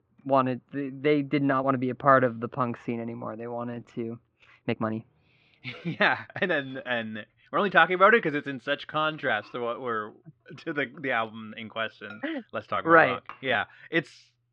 wanted they, they did not want to be a part of the punk scene anymore they wanted to make money yeah and then and we're only talking about it cuz it's in such contrast to what we're to the the album in question let's talk more right. rock yeah it's